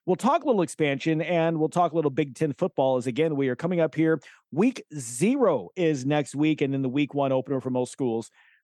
We'll talk a little expansion and we'll talk a little Big Ten football. As again, we are coming up here. Week zero is next week, and then the week one opener for most schools